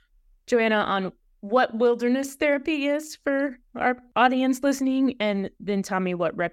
Joanna, on what wilderness therapy is for our audience listening. And then tell me what